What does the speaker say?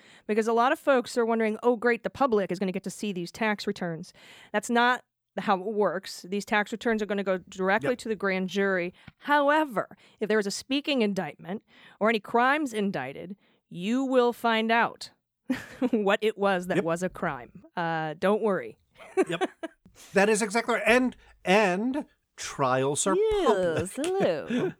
because a lot of folks are wondering. Oh, great! The public is going to get to see these tax returns. That's not. How it works. These tax returns are going to go directly yep. to the grand jury. However, if there is a speaking indictment or any crimes indicted, you will find out what it was that yep. was a crime. Uh, don't worry. yep. That is exactly right. And, and trials are yeah, public.